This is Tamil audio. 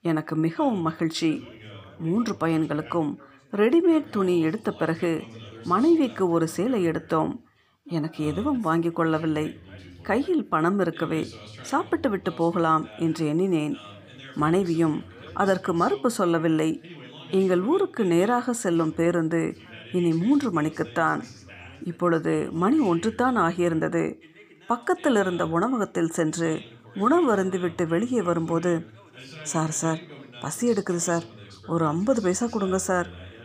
எனக்கு மிகவும் மகிழ்ச்சி மூன்று பயன்களுக்கும் ரெடிமேட் துணி எடுத்த பிறகு மனைவிக்கு ஒரு சேலை எடுத்தோம் எனக்கு எதுவும் வாங்கிக்கொள்ளவில்லை கையில் பணம் இருக்கவே சாப்பிட்டுவிட்டு போகலாம் என்று எண்ணினேன் மனைவியும் அதற்கு மறுப்பு சொல்லவில்லை எங்கள் ஊருக்கு நேராக செல்லும் பேருந்து இனி மூன்று மணிக்குத்தான் இப்பொழுது மணி ஒன்றுதான் தான் ஆகியிருந்தது பக்கத்தில் இருந்த உணவகத்தில் சென்று உணவு அருந்து விட்டு வெளியே வரும்போது சார் சார் பசி எடுக்குது சார் ஒரு ஐம்பது பைசா கொடுங்க சார்